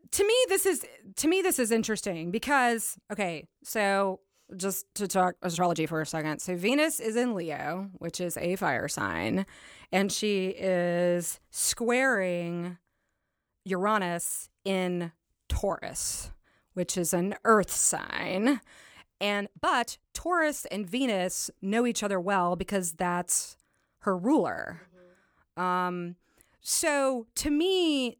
to me this is interesting because okay so just to talk astrology for a second so venus is in leo which is a fire sign and she is squaring uranus in taurus which is an earth sign and but Taurus and Venus know each other well because that's her ruler. Mm-hmm. Um, so to me,